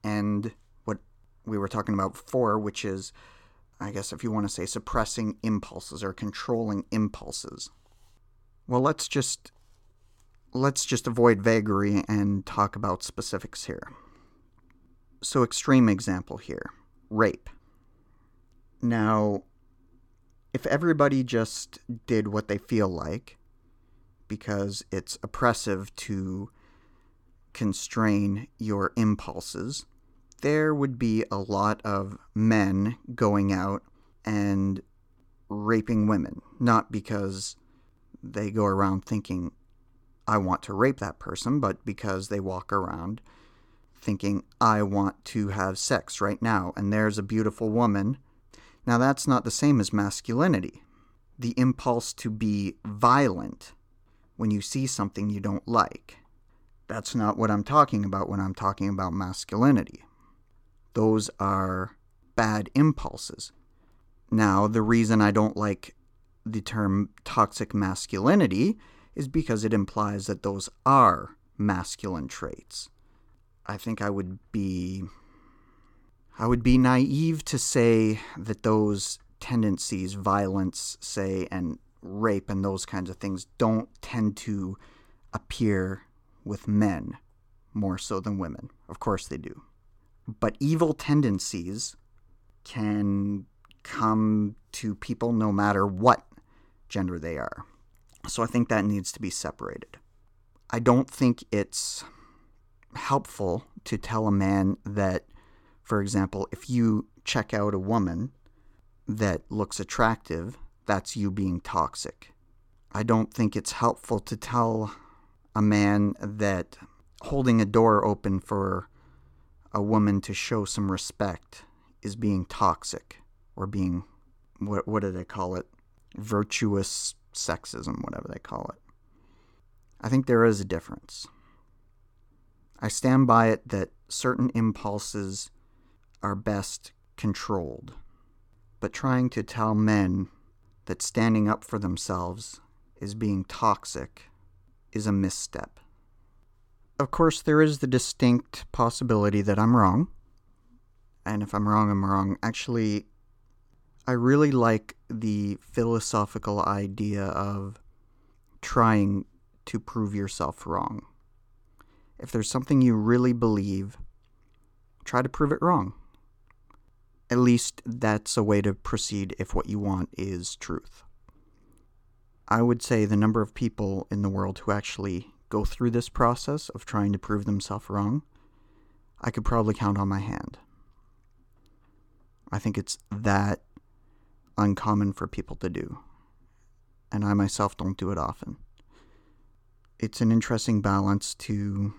and what we were talking about before, which is, I guess, if you want to say, suppressing impulses or controlling impulses? Well, let's just let's just avoid vagary and talk about specifics here. So, extreme example here: rape. Now. If everybody just did what they feel like, because it's oppressive to constrain your impulses, there would be a lot of men going out and raping women. Not because they go around thinking, I want to rape that person, but because they walk around thinking, I want to have sex right now, and there's a beautiful woman. Now, that's not the same as masculinity. The impulse to be violent when you see something you don't like. That's not what I'm talking about when I'm talking about masculinity. Those are bad impulses. Now, the reason I don't like the term toxic masculinity is because it implies that those are masculine traits. I think I would be. I would be naive to say that those tendencies violence say and rape and those kinds of things don't tend to appear with men more so than women. Of course they do. But evil tendencies can come to people no matter what gender they are. So I think that needs to be separated. I don't think it's helpful to tell a man that for example, if you check out a woman that looks attractive, that's you being toxic. I don't think it's helpful to tell a man that holding a door open for a woman to show some respect is being toxic or being what what do they call it? Virtuous sexism, whatever they call it. I think there is a difference. I stand by it that certain impulses. Are best controlled. But trying to tell men that standing up for themselves is being toxic is a misstep. Of course, there is the distinct possibility that I'm wrong. And if I'm wrong, I'm wrong. Actually, I really like the philosophical idea of trying to prove yourself wrong. If there's something you really believe, try to prove it wrong at least that's a way to proceed if what you want is truth. I would say the number of people in the world who actually go through this process of trying to prove themselves wrong, I could probably count on my hand. I think it's that uncommon for people to do. And I myself don't do it often. It's an interesting balance to